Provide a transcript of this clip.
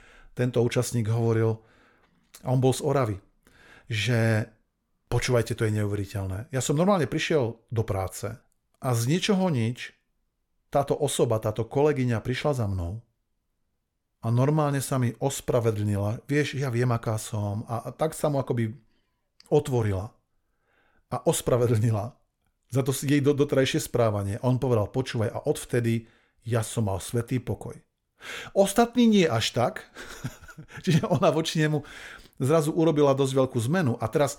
tento účastník hovoril, a on bol z Oravy, že počúvajte, to je neuveriteľné. Ja som normálne prišiel do práce a z ničoho nič táto osoba, táto kolegyňa prišla za mnou a normálne sa mi ospravedlnila. Vieš, ja viem, aká som. A tak sa mu akoby otvorila. A ospravedlnila. Za to si jej dotrajšie správanie. A on povedal, počúvaj, a odvtedy ja som mal svetý pokoj. Ostatný nie až tak. Čiže ona voči nemu zrazu urobila dosť veľkú zmenu. A teraz